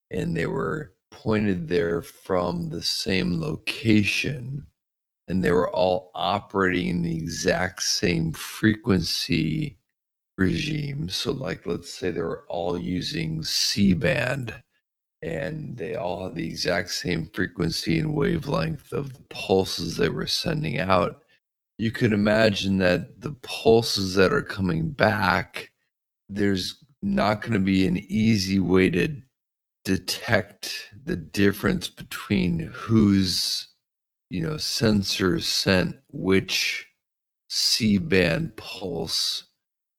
and they were pointed there from the same location and they were all operating in the exact same frequency regime, so like let's say they were all using C band and they all have the exact same frequency and wavelength of the pulses they were sending out, you can imagine that the pulses that are coming back, there's not going to be an easy way to detect the difference between whose, you know, sensor sent which C band pulse